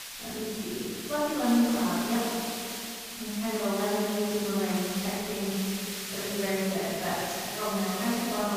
Let me see. Fluffy lemon cloud. Yep. It was kind of a lemony meringue type thing that was very good. But oh man, if I could